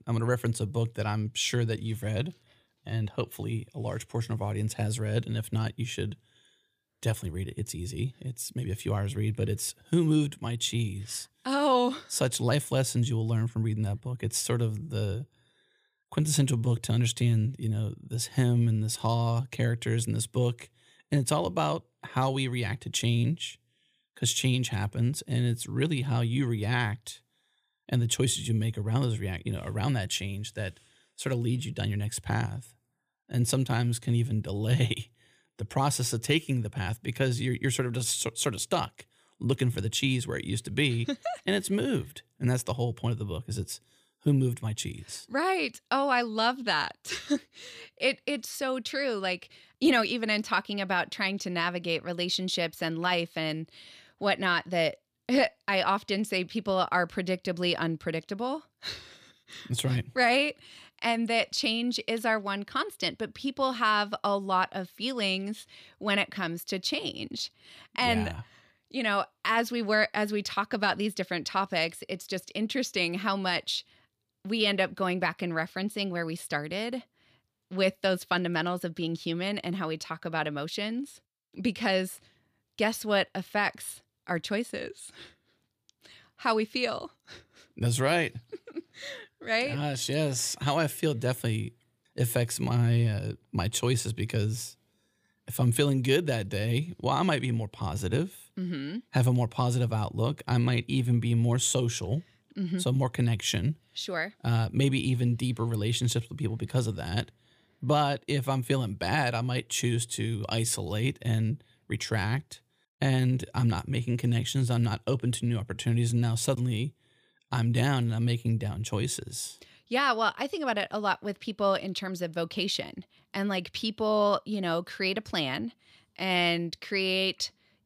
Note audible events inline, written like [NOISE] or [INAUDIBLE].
to reference a book that i'm sure that you've read and hopefully a large portion of audience has read and if not you should definitely read it it's easy it's maybe a few hours read but it's who moved my cheese oh such life lessons you will learn from reading that book it's sort of the quintessential book to understand you know this him and this haw characters in this book and it's all about how we react to change because change happens and it's really how you react and the choices you make around those react you know around that change that sort of leads you down your next path and sometimes can even delay the process of taking the path because you're, you're sort of just sort of stuck looking for the cheese where it used to be and it's moved and that's the whole point of the book is it's who moved my cheese right oh i love that it it's so true like you know even in talking about trying to navigate relationships and life and whatnot that i often say people are predictably unpredictable that's right right and that change is our one constant but people have a lot of feelings when it comes to change and yeah. you know as we were as we talk about these different topics it's just interesting how much we end up going back and referencing where we started with those fundamentals of being human and how we talk about emotions because guess what affects our choices [LAUGHS] How we feel—that's right, [LAUGHS] right? Gosh, yes, how I feel definitely affects my uh, my choices because if I'm feeling good that day, well, I might be more positive, mm-hmm. have a more positive outlook. I might even be more social, mm-hmm. so more connection. Sure, uh, maybe even deeper relationships with people because of that. But if I'm feeling bad, I might choose to isolate and retract and i'm not making connections i'm not open to new opportunities and now suddenly i'm down and i'm making down choices yeah well i think about it a lot with people in terms of vocation and like people you know create a plan and create